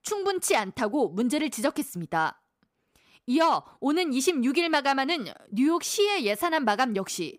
충분치 않다고 문제를 지적했습니다. 이어 오는 26일 마감하는 뉴욕시의 예산안 마감 역시